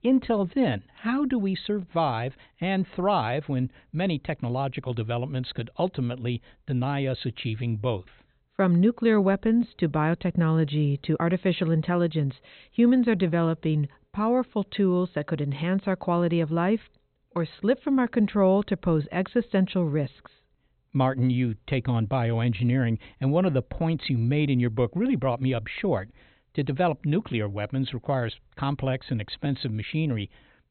Until then, how do we survive and thrive when many technological developments could ultimately deny us achieving both? From nuclear weapons to biotechnology to artificial intelligence, humans are developing powerful tools that could enhance our quality of life or slip from our control to pose existential risks. Martin, you take on bioengineering, and one of the points you made in your book really brought me up short. To develop nuclear weapons requires complex and expensive machinery.